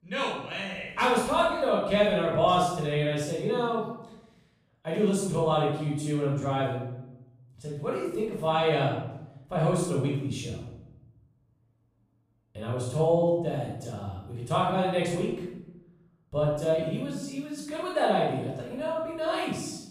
No way. I was talking to Kevin our boss today and I said, "You know, I do listen to a lot of Q2 when I'm driving." I said, "What do you think if I uh if I hosted a weekly show?" And I was told that uh we could talk about it next week. But uh he was he was good with that idea. I thought, "You know, it'd be nice."